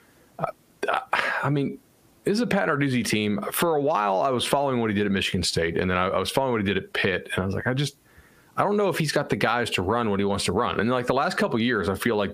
uh, i mean this is a Pat arduzi team for a while i was following what he did at michigan state and then I, I was following what he did at pitt and i was like i just i don't know if he's got the guys to run what he wants to run and like the last couple of years i feel